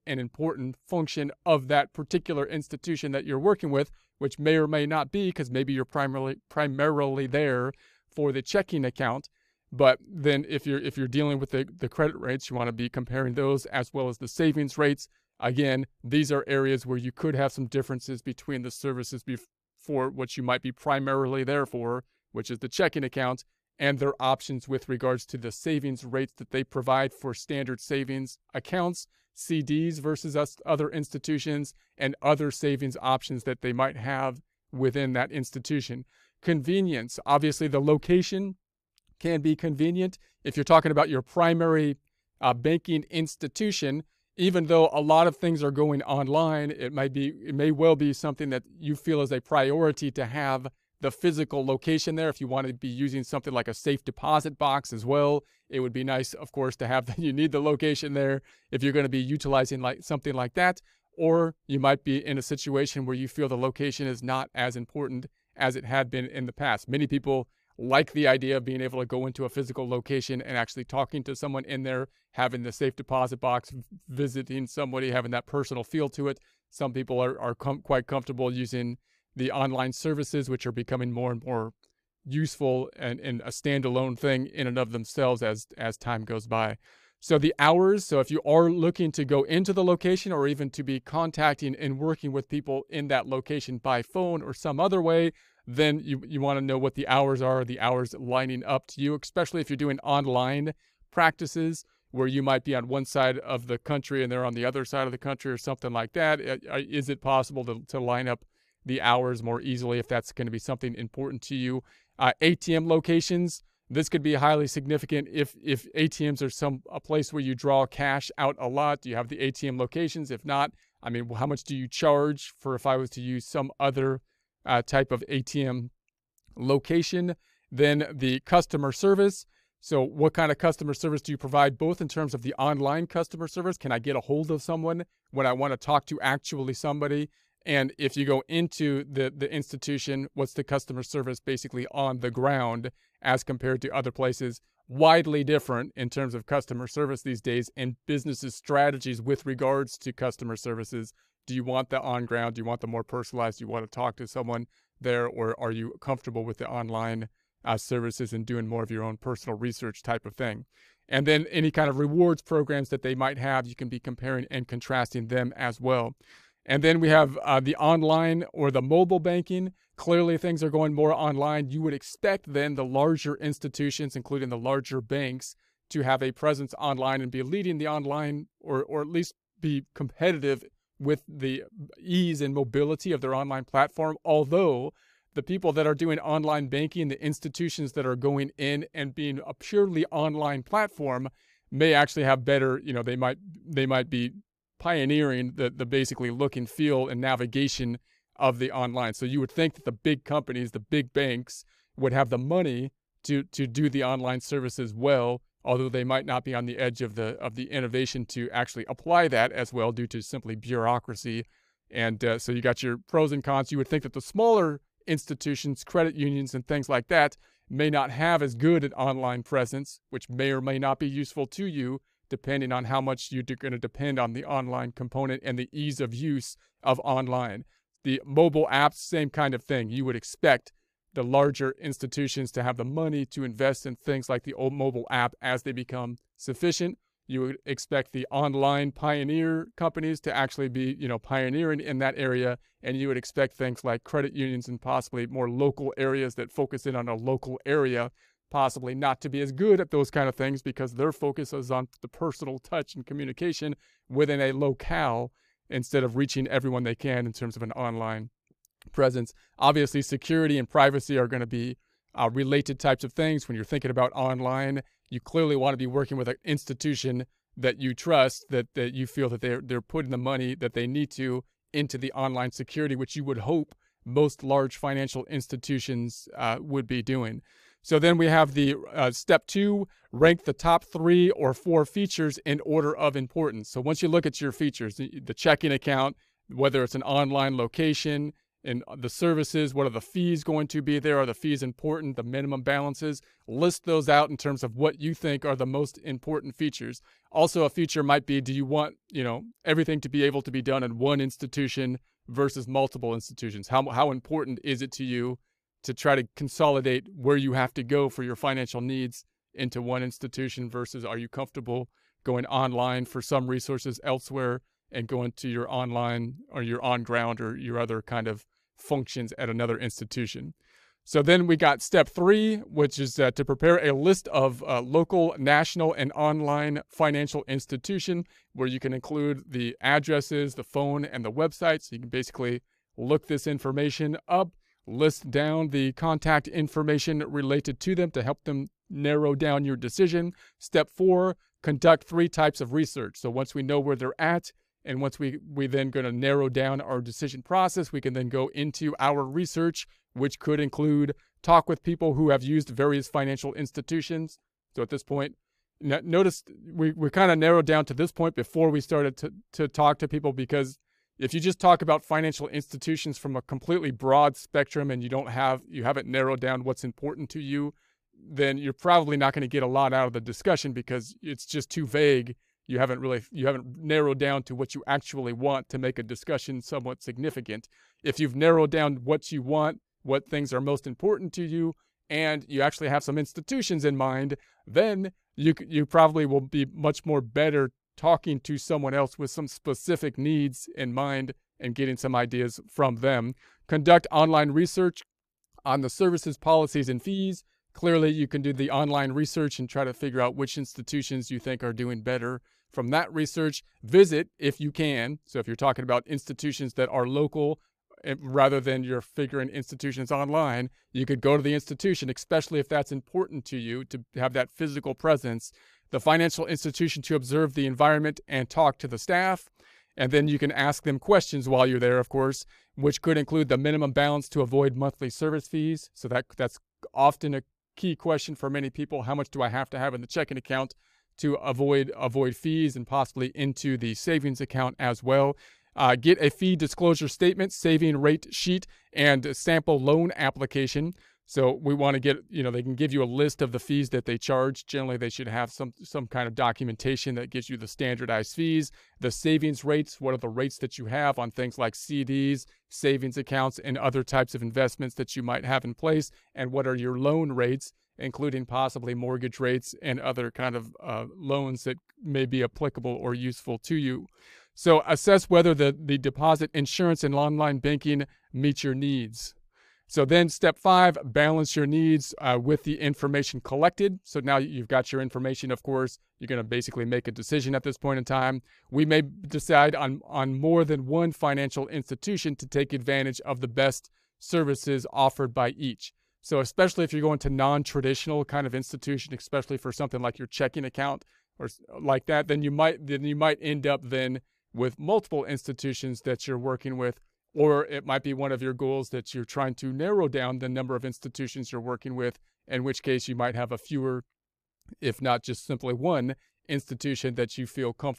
an important function of that particular institution that you're working with, which may or may not be, because maybe you're primarily primarily there. For the checking account, but then if you're if you're dealing with the, the credit rates, you want to be comparing those as well as the savings rates. Again, these are areas where you could have some differences between the services before what you might be primarily there for, which is the checking account and their options with regards to the savings rates that they provide for standard savings accounts, CDs versus us, other institutions and other savings options that they might have within that institution convenience obviously the location can be convenient if you're talking about your primary uh, banking institution, even though a lot of things are going online it might be it may well be something that you feel is a priority to have the physical location there. If you want to be using something like a safe deposit box as well, it would be nice of course to have that you need the location there if you're going to be utilizing like something like that or you might be in a situation where you feel the location is not as important. As it had been in the past, many people like the idea of being able to go into a physical location and actually talking to someone in there, having the safe deposit box, visiting somebody, having that personal feel to it. Some people are are com- quite comfortable using the online services, which are becoming more and more useful and, and a standalone thing in and of themselves as as time goes by. So, the hours. So, if you are looking to go into the location or even to be contacting and working with people in that location by phone or some other way, then you, you want to know what the hours are, the hours lining up to you, especially if you're doing online practices where you might be on one side of the country and they're on the other side of the country or something like that. Is it possible to, to line up the hours more easily if that's going to be something important to you? Uh, ATM locations. This could be highly significant if if ATMs are some a place where you draw cash out a lot. Do you have the ATM locations? If not, I mean, well, how much do you charge for if I was to use some other uh, type of ATM location, then the customer service. So what kind of customer service do you provide, both in terms of the online customer service? Can I get a hold of someone when I want to talk to actually somebody? And if you go into the, the institution, what's the customer service basically on the ground as compared to other places? Widely different in terms of customer service these days and businesses' strategies with regards to customer services. Do you want the on ground? Do you want the more personalized? Do you want to talk to someone there? Or are you comfortable with the online uh, services and doing more of your own personal research type of thing? And then any kind of rewards programs that they might have, you can be comparing and contrasting them as well. And then we have uh, the online or the mobile banking. Clearly, things are going more online. You would expect then the larger institutions, including the larger banks, to have a presence online and be leading the online, or or at least be competitive with the ease and mobility of their online platform. Although the people that are doing online banking, the institutions that are going in and being a purely online platform may actually have better. You know, they might they might be pioneering the, the basically look and feel and navigation of the online so you would think that the big companies the big banks would have the money to to do the online services well although they might not be on the edge of the of the innovation to actually apply that as well due to simply bureaucracy and uh, so you got your pros and cons you would think that the smaller institutions credit unions and things like that may not have as good an online presence which may or may not be useful to you Depending on how much you're gonna depend on the online component and the ease of use of online, the mobile apps, same kind of thing. You would expect the larger institutions to have the money to invest in things like the old mobile app as they become sufficient. You would expect the online pioneer companies to actually be, you know, pioneering in that area, and you would expect things like credit unions and possibly more local areas that focus in on a local area. Possibly not to be as good at those kind of things because their focus is on the personal touch and communication within a locale instead of reaching everyone they can in terms of an online presence. Obviously, security and privacy are going to be uh, related types of things when you're thinking about online. You clearly want to be working with an institution that you trust, that, that you feel that they're, they're putting the money that they need to into the online security, which you would hope most large financial institutions uh, would be doing so then we have the uh, step two rank the top three or four features in order of importance so once you look at your features the, the checking account whether it's an online location and the services what are the fees going to be there are the fees important the minimum balances list those out in terms of what you think are the most important features also a feature might be do you want you know everything to be able to be done in one institution versus multiple institutions how, how important is it to you to try to consolidate where you have to go for your financial needs into one institution versus are you comfortable going online for some resources elsewhere and going to your online or your on-ground or your other kind of functions at another institution. So then we got step 3 which is uh, to prepare a list of uh, local, national and online financial institution where you can include the addresses, the phone and the website so you can basically look this information up list down the contact information related to them to help them narrow down your decision step 4 conduct three types of research so once we know where they're at and once we we then going to narrow down our decision process we can then go into our research which could include talk with people who have used various financial institutions so at this point notice we we kind of narrowed down to this point before we started to to talk to people because if you just talk about financial institutions from a completely broad spectrum and you don't have you haven't narrowed down what's important to you, then you're probably not going to get a lot out of the discussion because it's just too vague. You haven't really you haven't narrowed down to what you actually want to make a discussion somewhat significant. If you've narrowed down what you want, what things are most important to you and you actually have some institutions in mind, then you you probably will be much more better Talking to someone else with some specific needs in mind and getting some ideas from them. Conduct online research on the services, policies, and fees. Clearly, you can do the online research and try to figure out which institutions you think are doing better from that research. Visit if you can. So, if you're talking about institutions that are local rather than your figuring institutions online, you could go to the institution, especially if that's important to you to have that physical presence, the financial institution to observe the environment and talk to the staff. And then you can ask them questions while you're there, of course, which could include the minimum balance to avoid monthly service fees. So that, that's often a key question for many people, how much do I have to have in the checking account to avoid avoid fees and possibly into the savings account as well? Uh, get a fee disclosure statement saving rate sheet and a sample loan application so we want to get you know they can give you a list of the fees that they charge generally they should have some some kind of documentation that gives you the standardized fees the savings rates what are the rates that you have on things like cds savings accounts and other types of investments that you might have in place and what are your loan rates including possibly mortgage rates and other kind of uh, loans that may be applicable or useful to you so assess whether the, the deposit insurance and online banking meet your needs. So then step five: balance your needs uh, with the information collected. So now you've got your information, of course. you're going to basically make a decision at this point in time. We may decide on, on more than one financial institution to take advantage of the best services offered by each. So especially if you're going to non-traditional kind of institution, especially for something like your checking account or like that, then you might, then you might end up then with multiple institutions that you're working with or it might be one of your goals that you're trying to narrow down the number of institutions you're working with in which case you might have a fewer if not just simply one institution that you feel